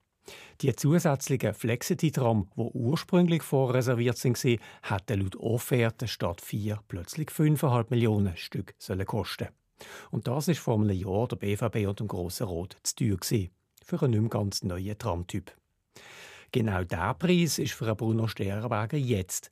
Die zusätzlichen Flexity-Tram, wo ursprünglich vorreserviert waren, hätten laut Offerte statt vier plötzlich 5,5 Millionen Stück sollen kosten Und das war vor einem Jahr der BVB und dem Grossen Rot zu teuer. Für einen nicht ganz neuen Tram-Typ. Genau dieser Preis ist für einen bruno stehrer jetzt